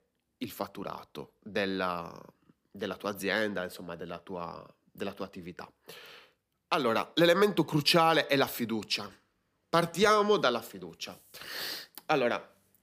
il fatturato della, della tua azienda, insomma, della tua della tua attività. Allora, l'elemento cruciale è la fiducia. Partiamo dalla fiducia. Allora,